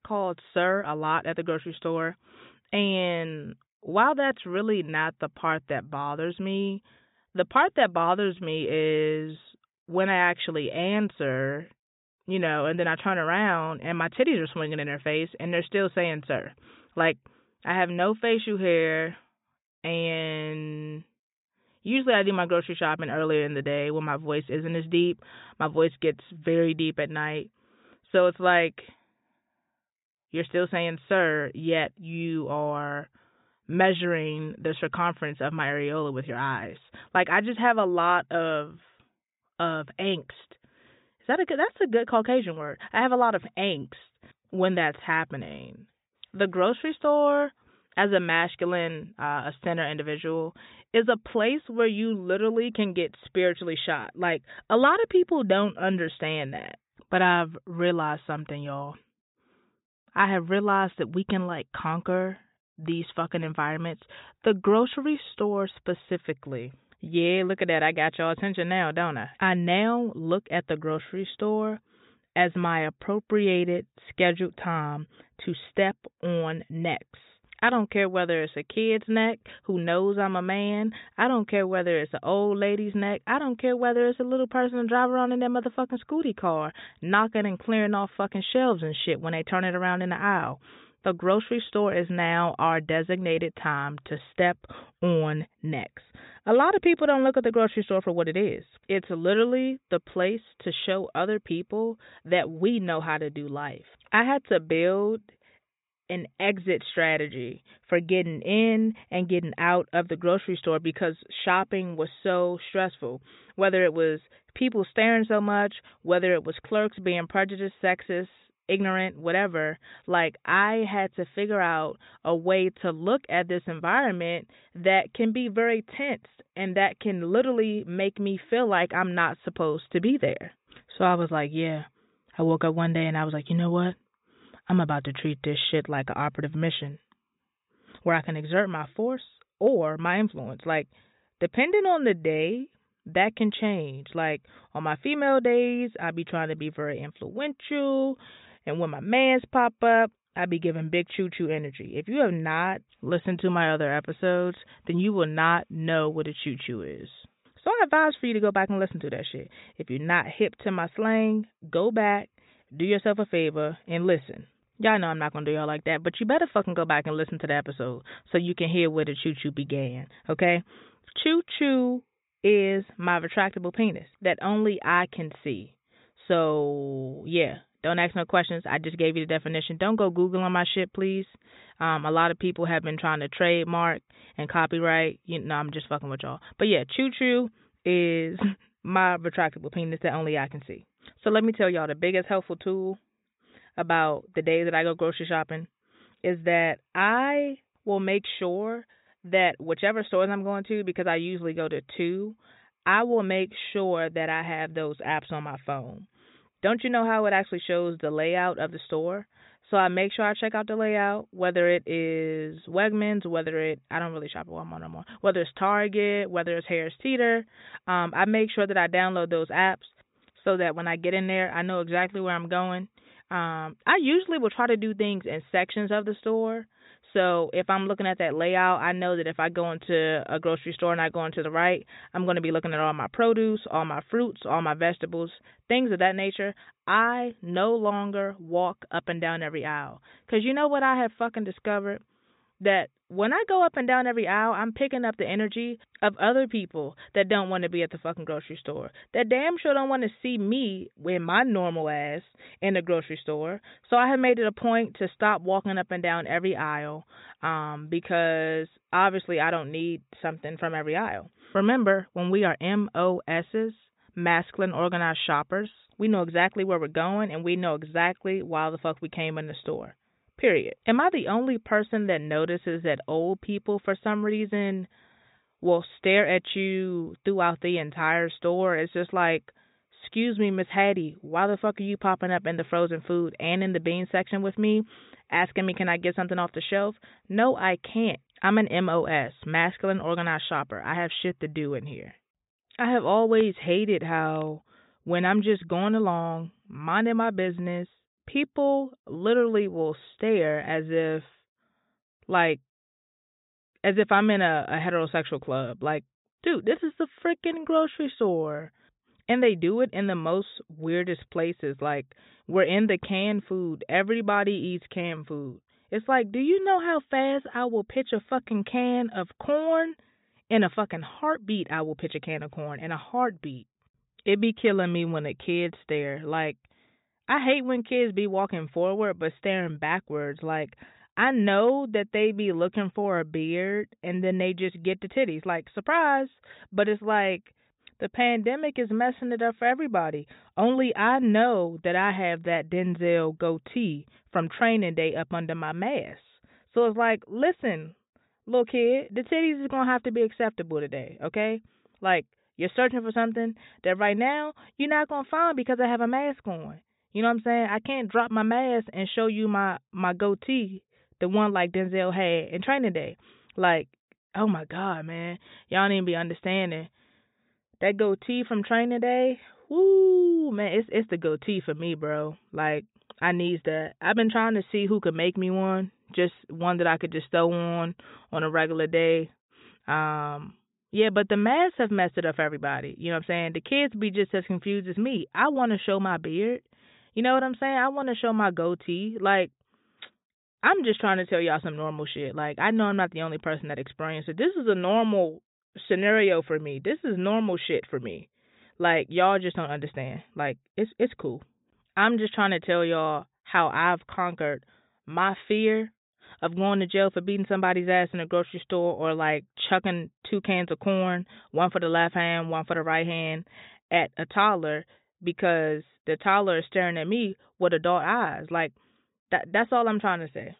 called sir a lot at the grocery store and while that's really not the part that bothers me, the part that bothers me is when I actually answer, you know, and then I turn around and my titties are swinging in their face and they're still saying, sir. Like, I have no facial hair, and usually I do my grocery shopping earlier in the day when my voice isn't as deep. My voice gets very deep at night. So it's like you're still saying, sir, yet you are. Measuring the circumference of my areola with your eyes, like I just have a lot of of angst. Is that a good? That's a good Caucasian word. I have a lot of angst when that's happening. The grocery store, as a masculine, uh, a center individual, is a place where you literally can get spiritually shot. Like a lot of people don't understand that, but I've realized something, y'all. I have realized that we can like conquer these fucking environments the grocery store specifically yeah look at that i got y'all attention now don't i i now look at the grocery store as my appropriated scheduled time to step on next i don't care whether it's a kid's neck who knows i'm a man i don't care whether it's an old lady's neck i don't care whether it's a little person driving around in that motherfucking scooty car knocking and clearing off fucking shelves and shit when they turn it around in the aisle the grocery store is now our designated time to step on next. a lot of people don't look at the grocery store for what it is it's literally the place to show other people that we know how to do life i had to build. An exit strategy for getting in and getting out of the grocery store because shopping was so stressful. Whether it was people staring so much, whether it was clerks being prejudiced, sexist, ignorant, whatever, like I had to figure out a way to look at this environment that can be very tense and that can literally make me feel like I'm not supposed to be there. So I was like, yeah. I woke up one day and I was like, you know what? i'm about to treat this shit like a operative mission where i can exert my force or my influence like depending on the day that can change like on my female days i'd be trying to be very influential and when my mans pop up i'd be giving big choo choo energy if you have not listened to my other episodes then you will not know what a choo choo is so i advise for you to go back and listen to that shit if you're not hip to my slang go back do yourself a favor and listen Y'all know I'm not gonna do y'all like that, but you better fucking go back and listen to the episode so you can hear where the choo choo began. Okay, choo choo is my retractable penis that only I can see. So yeah, don't ask no questions. I just gave you the definition. Don't go Google on my shit, please. Um, a lot of people have been trying to trademark and copyright. You know, I'm just fucking with y'all. But yeah, choo choo is my retractable penis that only I can see. So let me tell y'all the biggest helpful tool. About the day that I go grocery shopping, is that I will make sure that whichever stores I'm going to, because I usually go to two, I will make sure that I have those apps on my phone. Don't you know how it actually shows the layout of the store? So I make sure I check out the layout, whether it is Wegmans, whether it—I don't really shop at Walmart no more. Whether it's Target, whether it's Harris Teeter, um, I make sure that I download those apps so that when I get in there, I know exactly where I'm going um i usually will try to do things in sections of the store so if i'm looking at that layout i know that if i go into a grocery store and i go into the right i'm going to be looking at all my produce all my fruits all my vegetables things of that nature i no longer walk up and down every aisle cause you know what i have fucking discovered that when i go up and down every aisle i'm picking up the energy of other people that don't want to be at the fucking grocery store that damn sure don't want to see me with my normal ass in the grocery store so i have made it a point to stop walking up and down every aisle um, because obviously i don't need something from every aisle remember when we are m o s s masculine organized shoppers we know exactly where we're going and we know exactly why the fuck we came in the store Period. Am I the only person that notices that old people for some reason will stare at you throughout the entire store? It's just like, excuse me, Miss Hattie, why the fuck are you popping up in the frozen food and in the bean section with me, asking me, can I get something off the shelf? No, I can't. I'm an MOS, masculine organized shopper. I have shit to do in here. I have always hated how when I'm just going along, minding my business, People literally will stare as if, like, as if I'm in a, a heterosexual club. Like, dude, this is the freaking grocery store. And they do it in the most weirdest places. Like, we're in the canned food. Everybody eats canned food. It's like, do you know how fast I will pitch a fucking can of corn? In a fucking heartbeat, I will pitch a can of corn in a heartbeat. It'd be killing me when a kid stare. Like, I hate when kids be walking forward but staring backwards. Like, I know that they be looking for a beard and then they just get the titties. Like, surprise. But it's like the pandemic is messing it up for everybody. Only I know that I have that Denzel goatee from training day up under my mask. So it's like, listen, little kid, the titties is going to have to be acceptable today. Okay. Like, you're searching for something that right now you're not going to find because I have a mask on. You know what I'm saying? I can't drop my mask and show you my, my goatee, the one like Denzel had in training day. Like, oh my God, man. Y'all need to be understanding. That goatee from training day, woo, man. It's it's the goatee for me, bro. Like, I need that. I've been trying to see who could make me one, just one that I could just throw on on a regular day. Um, yeah, but the masks have messed it up for everybody. You know what I'm saying? The kids be just as confused as me. I want to show my beard. You know what I'm saying? I want to show my goatee. Like I'm just trying to tell y'all some normal shit. Like I know I'm not the only person that experienced it. This is a normal scenario for me. This is normal shit for me. Like y'all just don't understand. Like it's it's cool. I'm just trying to tell y'all how I've conquered my fear of going to jail for beating somebody's ass in a grocery store or like chucking two cans of corn, one for the left hand, one for the right hand at a toddler. Because the toddler is staring at me with adult eyes, like that—that's all I'm trying to say.